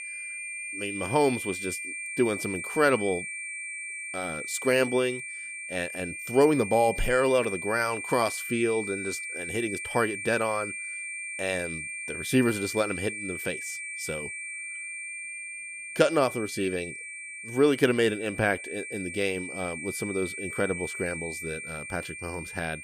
I mean, Mahomes was just doing some incredible. Uh, scrambling and, and throwing the ball parallel to the ground, cross field, and just and hitting his target dead on, and the receivers are just letting him hit in the face. So cutting off the receiving really could have made an impact in, in the game uh, with some of those incredible scrambles that uh, Patrick Mahomes had,